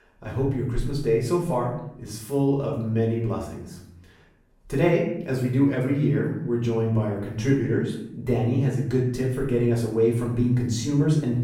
I hope your Christmas day so far is full of many blessings. Today, as we do every year, we're joined by our contributors. Danny has a good tip for getting us away from being consumers and